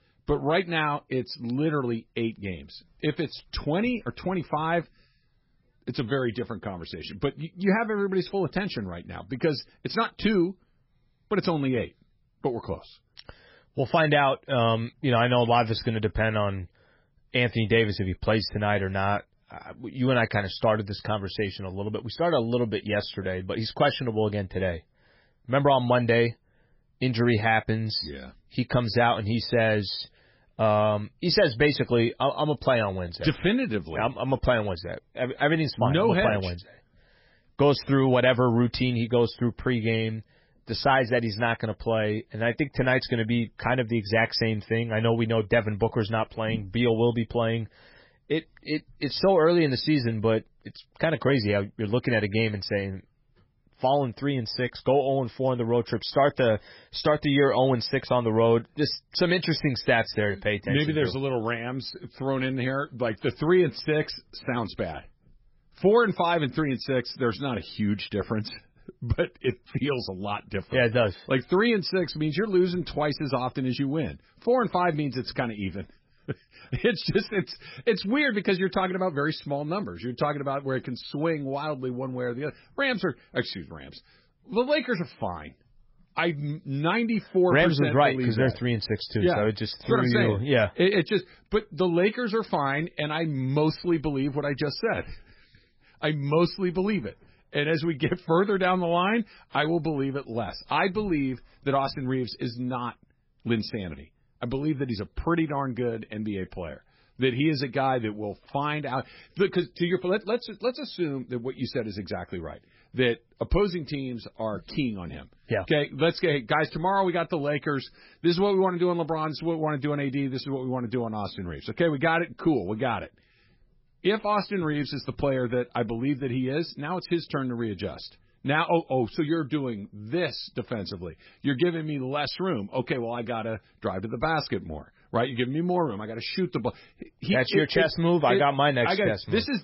But right now it's literally eight games. If it's 20 or 25, it's a very different conversation. But you have everybody's full attention right now because it's not two, but it's only eight. But we're close. We'll find out. Um, you know, I know a lot of this is going to depend on Anthony Davis if he plays tonight or not. Uh, you and I kind of started this conversation a little bit. We started a little bit yesterday, but he's questionable again today. Remember, on Monday, injury happens. Yeah. He comes out and he says, um, he says basically, I'm a play on Wednesday. Definitively, yeah, I'm a play on Wednesday. Everything's fine. No I'm play on Wednesday. goes through whatever routine he goes through pregame. Decides that he's not going to play, and I think tonight's going to be kind of the exact same thing. I know we know Devin Booker's not playing. Mm-hmm. Beal will be playing. It, it it's so early in the season, but it's kind of crazy how you're looking at a game and saying. Fallen three and six, go zero and four on the road trip. Start the start the year zero and six on the road. Just some interesting stats there to pay attention to. Maybe there's a little Rams thrown in here. Like the three and six sounds bad. Four and five and three and six. There's not a huge difference, but it feels a lot different. Yeah, it does. Like three and six means you're losing twice as often as you win. Four and five means it's kind of even. It's just it's it's weird because you're talking about very small numbers. You're talking about where it can swing wildly one way or the other. Rams are excuse me, Rams. The Lakers are fine. I 94%. Rams is right because they're that. three and six too. Yeah. So it just threw That's what I'm you. Yeah. it. It just but the Lakers are fine, and I mostly believe what I just said. I mostly believe it. And as we get further down the line, I will believe it less. I believe that Austin Reeves is not Linsanity. I believe that he's a pretty darn good NBA player. That he is a guy that will find out. Because to your let's, let's assume that what you said is exactly right that opposing teams are keying on him. Yeah. Okay. Let's get, guys, tomorrow we got the Lakers. This is what we want to do on LeBron. This is what we want to do on AD. This is what we want to do on Austin Reeves. Okay. We got it. Cool. We got it. If Austin Reeves is the player that I believe that he is, now it's his turn to readjust. Now, oh oh, so you're doing this defensively. You're giving me less room. Okay, well, I gotta drive to the basket more, right? You're giving me more room. I gotta shoot the ball. That's your chess move. I got my next chess move. This is